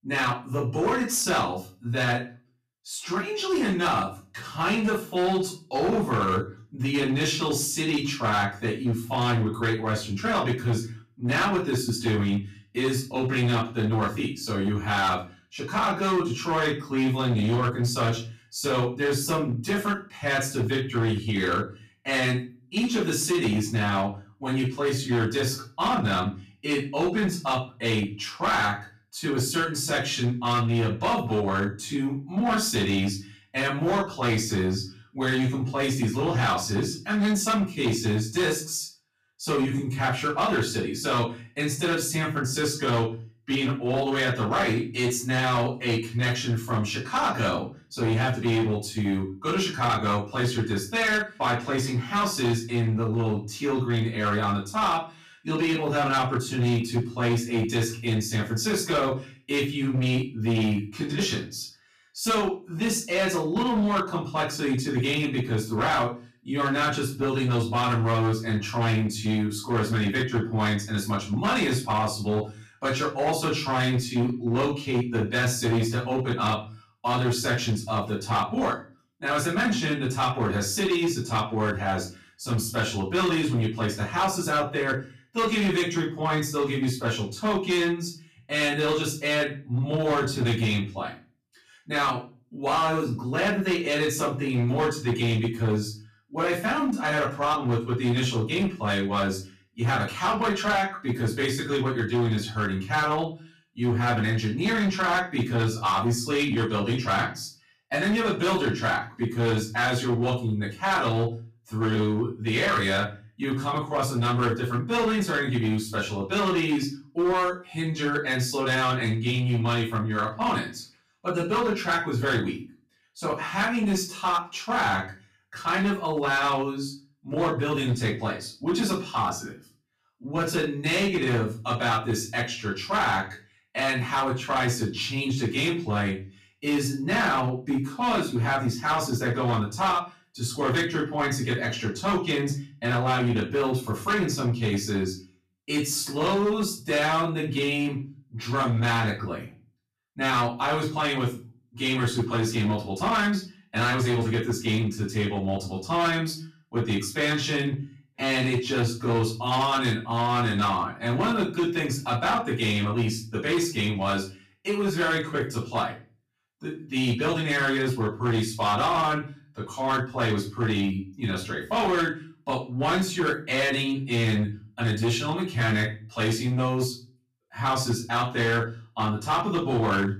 Now, the board itself that strangely enough kind of folds over the initial city track that you find with Great Western Trail because now what this is doing is opening up the northeast. So you have Chicago, Detroit, Cleveland, New York and such. So there's some different paths to victory here and each of the cities now, when you place your disc on them, it opens up a track to a certain section on the above board to more cities and more places where you can place these little houses and, in some cases, discs so you can capture other cities. So instead of San Francisco. Being all the way at the right, it's now a connection from Chicago. So you have to be able to go to Chicago, place your disc there. By placing houses in the little teal green area on the top, you'll be able to have an opportunity to place a disc in San Francisco if you meet the conditions. So this adds a little more complexity to the game because throughout, you are not just building those bottom rows and trying to score as many victory points and as much money as possible, but you're also trying to locate the best cities to open up other sections of the top board. Now, as I mentioned, the top board has cities, the top board has some special abilities. When you place the houses out there, they'll give you victory points, they'll give you special tokens, and it'll just add more to the gameplay. Now, while I was glad that they added something more to the game, because what I found I had a problem with with the initial gameplay was you have a cowboy track because basically what you're doing is herding cattle. You have an engineering track because obviously you're building tracks. And then you have a builder track because as you're walking the cattle through the area, you come across a number of different buildings that are going to give you special abilities or hinder and slow down and gain you money from your opponents. But the builder track was very weak. So having this top track. Kind of allows more building to take place, which is a positive. What's a negative about this extra track and how it tries to change the gameplay is now because you have these houses that go on the top to score victory points, to get extra tokens, and allow you to build for free in some cases, it slows down the game dramatically. Now, I was playing with gamers who've played this game multiple times and i was able to get this game to the table multiple times with the expansion and it just goes on and on and on and one of the good things about the game at least the base game was it was very quick to play the, the building areas were pretty spot on the card play was pretty you know straightforward but once you're adding in an additional mechanic placing those houses out there on the top of the board